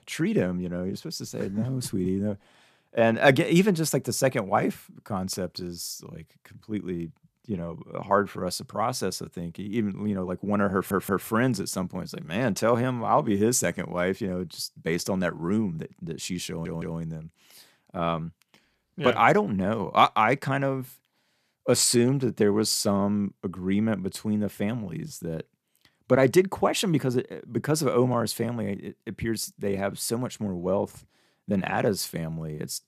treat him you know you're supposed to say no sweetie no. and again, even just like the second wife concept is like completely you Know, hard for us to process. I think even you know, like one of her friends at some point is like, Man, tell him I'll be his second wife. You know, just based on that room that, that she's showing them. Um, yeah. but I don't know, I, I kind of assumed that there was some agreement between the families. That, but I did question because it because of Omar's family, it appears they have so much more wealth. Than Ada's family, it's